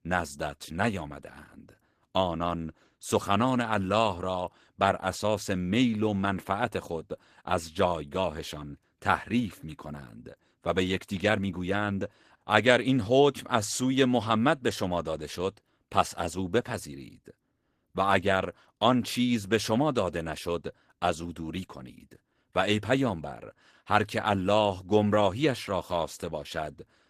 نزدت نیامدهاند آنان سخنان الله را بر اساس میل و منفعت خود از جایگاهشان تحریف می کنند و به یکدیگر میگویند اگر این حکم از سوی محمد به شما داده شد پس از او بپذیرید و اگر آن چیز به شما داده نشد از او دوری کنید و ای پیامبر هر که الله گمراهیش را خواسته باشد